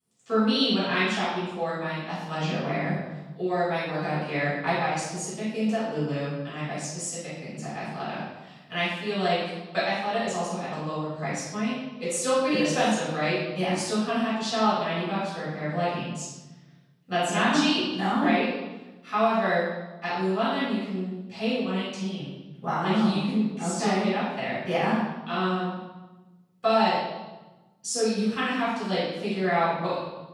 for me, when I'm shopping for my athleisure wear or my workout gear, I buy specific things at Lulu and I buy specific things at Athleta, and I feel like, but Athleta is also at a lower price point. It's still pretty it expensive, is. right? Yeah, you still kind of have to shell out ninety bucks for a pair of leggings. That's yeah. not cheap, no, right? However, at Lululemon, you can pay one eighteen. Wow, like you can okay. still get up there, yeah. Um, but so you kind of have to like figure out what